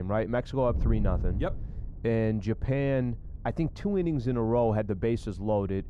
right? Mexico up 3 0. Yep. And Japan. I think two innings in a row had the bases loaded